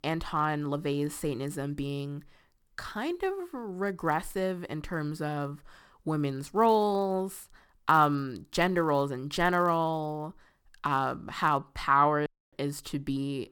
Anton LaVey's Satanism being kind of regressive in terms of women's roles, um, gender roles in general, um, how power is to be